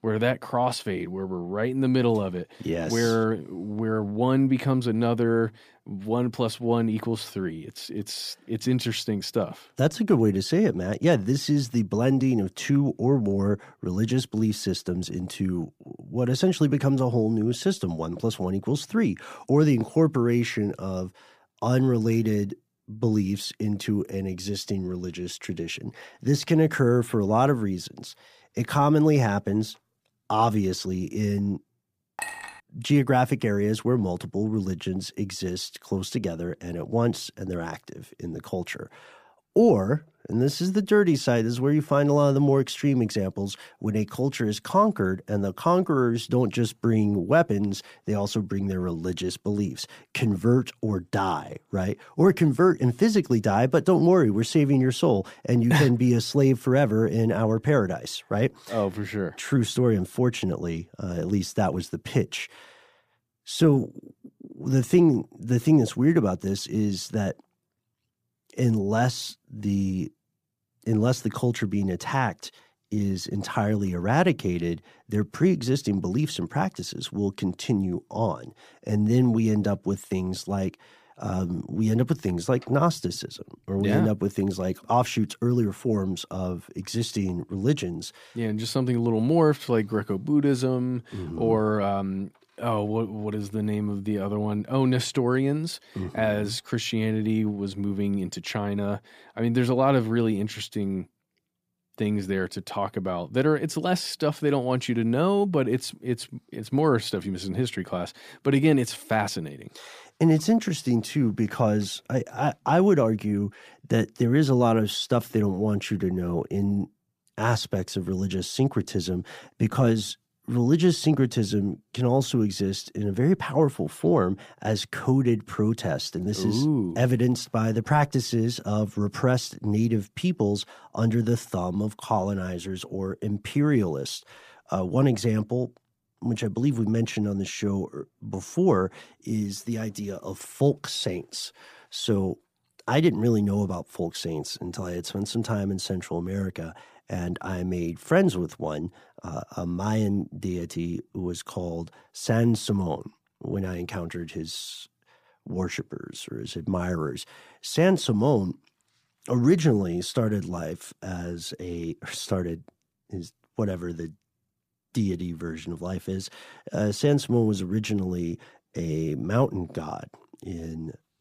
where that crossfade, where we're right in the middle of it, yes. where where one becomes another. One plus one equals three. it's it's it's interesting stuff that's a good way to say it, Matt. Yeah, this is the blending of two or more religious belief systems into what essentially becomes a whole new system, one plus one equals three, or the incorporation of unrelated beliefs into an existing religious tradition. This can occur for a lot of reasons. It commonly happens obviously in Geographic areas where multiple religions exist close together and at once, and they're active in the culture or and this is the dirty side is where you find a lot of the more extreme examples when a culture is conquered and the conquerors don't just bring weapons they also bring their religious beliefs convert or die right or convert and physically die but don't worry we're saving your soul and you can be a slave forever in our paradise right oh for sure true story unfortunately uh, at least that was the pitch so the thing the thing that's weird about this is that Unless the unless the culture being attacked is entirely eradicated, their pre-existing beliefs and practices will continue on, and then we end up with things like um, we end up with things like Gnosticism, or we yeah. end up with things like offshoots, earlier forms of existing religions. Yeah, and just something a little morphed, like Greco-Buddhism, mm-hmm. or. Um, Oh, what what is the name of the other one? Oh, Nestorians, mm-hmm. as Christianity was moving into China. I mean, there's a lot of really interesting things there to talk about. That are it's less stuff they don't want you to know, but it's it's it's more stuff you miss in history class. But again, it's fascinating, and it's interesting too because I I, I would argue that there is a lot of stuff they don't want you to know in aspects of religious syncretism because religious syncretism can also exist in a very powerful form as coded protest, and this is Ooh. evidenced by the practices of repressed native peoples under the thumb of colonizers or imperialists. Uh, one example, which i believe we mentioned on the show before, is the idea of folk saints. so i didn't really know about folk saints until i had spent some time in central america, and i made friends with one. Uh, a Mayan deity who was called San Simon. When I encountered his worshippers or his admirers, San Simon originally started life as a started his whatever the deity version of life is. Uh, San Simon was originally a mountain god in